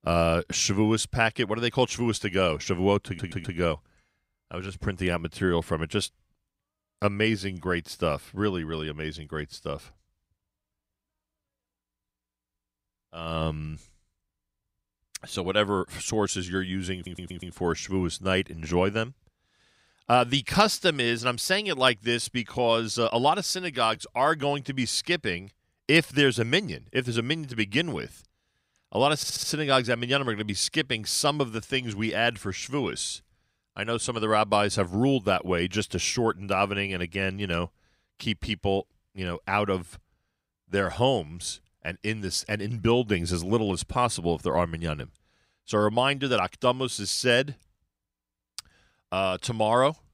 Shavuos packet. What are they called? Shavuos to go. Shavuot to go. I was just printing out material from it. Just amazing, great stuff. Really, really amazing, great stuff. Um, so whatever sources you're using for Shavuos night, enjoy them. Uh, the custom is, and I'm saying it like this because uh, a lot of synagogues are going to be skipping... If there's a minion, if there's a minion to begin with, a lot of synagogues, at minyanim are going to be skipping some of the things we add for shvuas. I know some of the rabbis have ruled that way, just to shorten davening and again, you know, keep people, you know, out of their homes and in this and in buildings as little as possible. If there are minyanim, so a reminder that Actamos is said uh, tomorrow,